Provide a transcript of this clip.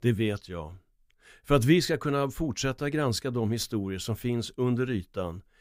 det vet jag. För att vi ska kunna fortsätta granska de historier som finns under ytan,